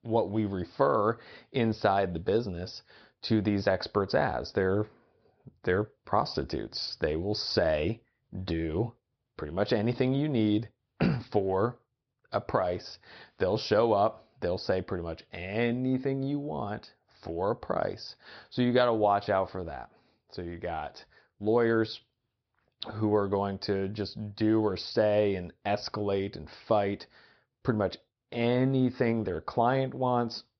what we refer inside the business to these experts as. They're they're prostitutes. They will say, do pretty much anything you need for. A price. They'll show up. They'll say pretty much anything you want for a price. So you got to watch out for that. So you got lawyers who are going to just do or say and escalate and fight pretty much anything their client wants,